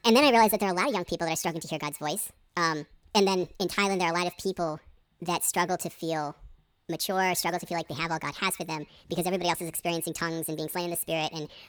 and then i realized that there are a lot of young people that are struggling to hear god's voice um, and then in thailand there are a lot of people that struggle to feel mature struggle to feel like they have all god has for them because everybody else is experiencing tongues and being slain in the spirit and